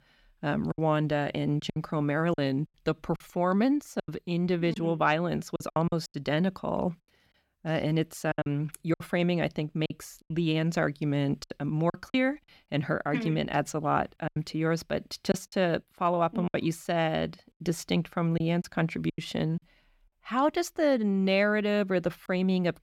um, Rwanda, and Jim Crow, Maryland, the performance of individual mm-hmm. violence was almost identical. Uh, and it's um, your framing i think makes leanne's argument more clear and her argument mm. adds a lot um, to yours but just to follow up mm. on what you said distinct from leanne's contribution how does the narrative or the framing of